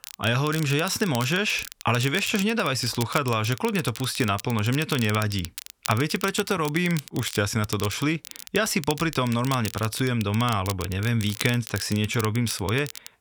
a ja hovorím, že jasne môžeš, ale že vieš čo, že nedávaj si sluchadla, že kľudne to pusti naplno, že mne to nevadí. A viete prečo to robím, už ste asi na to došli, ja si popri tom normálne pracujem doma alebo neviem víkend, tak si niečo robím svoje,